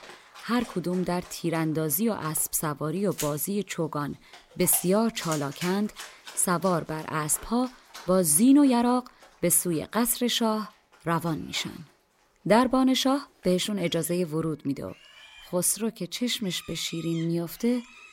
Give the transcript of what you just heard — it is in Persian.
هر کدوم در تیراندازی و اسب سواری و بازی چوگان بسیار چالاکند سوار بر اسبها با زین و یراق به سوی قصر شاه روان میشن. دربان شاه بهشون اجازه ورود میده. و خسرو که چشمش به شیرین میافته،